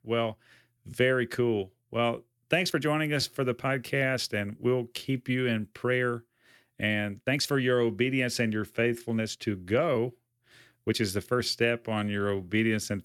well very cool well thanks for joining us for the podcast and we'll keep you in prayer and thanks for your obedience and your faithfulness to go which is the first step on your obedience and